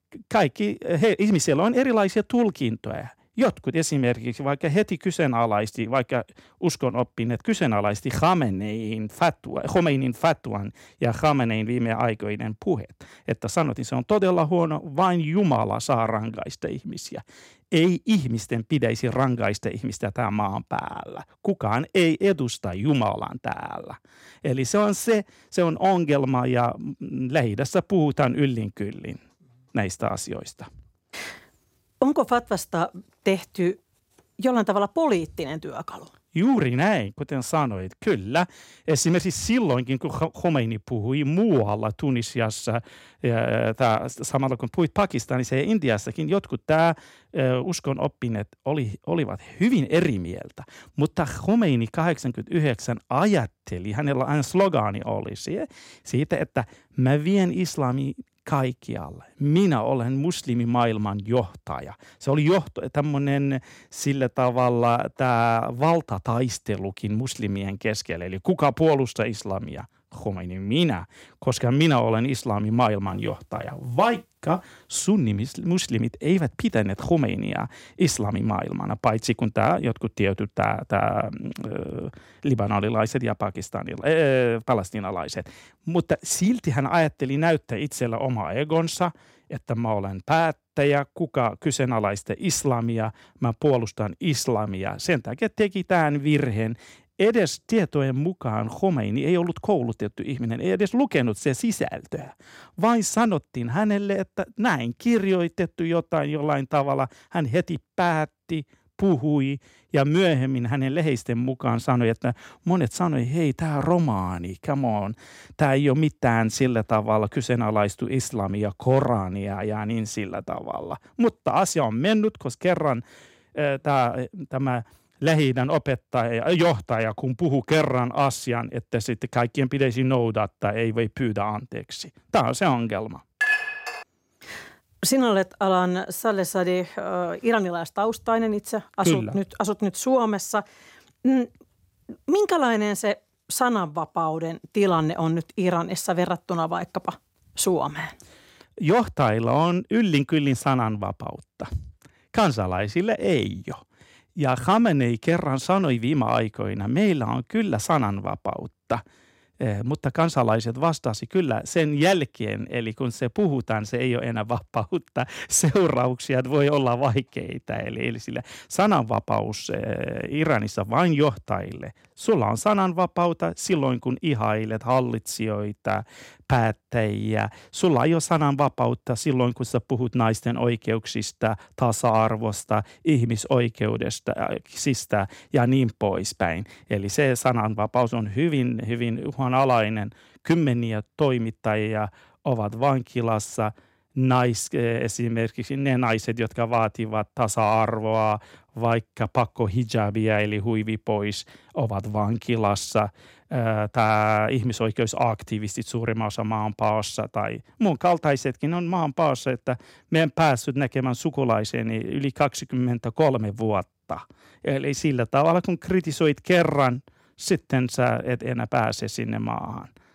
kaikki, ihmisillä on erilaisia tulkintoja jotkut esimerkiksi vaikka heti kysenalaisti, vaikka uskon oppin, kysenalaisti kyseenalaisti Khameneiin fatua, fatuan ja Khamenein viimeaikoinen puhe. Että sanotin, että se on todella huono, vain Jumala saa rangaista ihmisiä. Ei ihmisten pitäisi rangaista ihmistä tämä maan päällä. Kukaan ei edusta Jumalan täällä. Eli se on se, se on ongelma ja lehdessä puhutaan yllin kyllin näistä asioista. Onko fatvasta tehty jollain tavalla poliittinen työkalu? Juuri näin, kuten sanoit. Kyllä. Esimerkiksi silloinkin, kun Khomeini puhui muualla Tunisiassa, ää, tää, samalla kun puhuit Pakistanissa ja Intiassakin, jotkut tää, ä, uskon oppineet oli, olivat hyvin eri mieltä. Mutta Khomeini 89 ajatteli, hänellä aina slogani oli see, siitä, että mä vien islamiin kaikkialle. Minä olen muslimimaailman johtaja. Se oli johto, tämmöinen sillä tavalla tämä valtataistelukin muslimien keskellä, eli kuka puolustaa islamia. Homeini minä, koska minä olen islamin johtaja. Vaikka sunni-muslimit eivät pitäneet islamin maailmana, paitsi kun tämä, jotkut tietyt, tämä, tämä ä, ja Pakistanilaiset, ä, Palestinalaiset. Mutta silti hän ajatteli näyttää itsellä omaa egonsa, että mä olen päättäjä, kuka kyseenalaista islamia, mä puolustan islamia. Sen takia teki tämän virheen edes tietojen mukaan Homeini ei ollut koulutettu ihminen, ei edes lukenut se sisältöä. Vain sanottiin hänelle, että näin kirjoitettu jotain jollain tavalla. Hän heti päätti, puhui ja myöhemmin hänen leheisten mukaan sanoi, että monet sanoi, hei tämä romaani, come on. Tämä ei ole mitään sillä tavalla kyseenalaistu islamia, ja korania ja niin sillä tavalla. Mutta asia on mennyt, koska kerran. Ää, tää, tämä lähinnä opettaja, johtaja, kun puhu kerran asian, että sitten kaikkien pitäisi noudattaa, ei voi pyydä anteeksi. Tämä on se ongelma. Sinä olet Alan Salesadi, äh, iranilaistaustainen itse, asut, Kyllä. Nyt, asut nyt, Suomessa. Minkälainen se sananvapauden tilanne on nyt Iranissa verrattuna vaikkapa Suomeen? Johtajilla on yllin kyllin sananvapautta. Kansalaisille ei ole. Ja Hamenei kerran sanoi viime aikoina, että meillä on kyllä sananvapautta, mutta kansalaiset vastasi kyllä sen jälkeen, eli kun se puhutaan, se ei ole enää vapautta. Seurauksia voi olla vaikeita. Eli, eli sillä sananvapaus Iranissa vain johtajille. Sulla on sananvapautta silloin, kun ihailet hallitsijoita päättäjiä. Sulla ei ole sananvapautta silloin, kun sä puhut naisten oikeuksista, tasa-arvosta, ihmisoikeudesta ja niin poispäin. Eli se sananvapaus on hyvin, hyvin huonalainen. Kymmeniä toimittajia ovat vankilassa. Nais, esimerkiksi ne naiset, jotka vaativat tasa-arvoa, vaikka pakko hijabia eli huivi pois, ovat vankilassa tämä ihmisoikeusaktivistit suurimmassa maanpaassa tai mun kaltaisetkin on maanpaassa, että me en päässyt näkemään sukulaiseni yli 23 vuotta. Eli sillä tavalla, kun kritisoit kerran, sitten sä et enää pääse sinne maahan.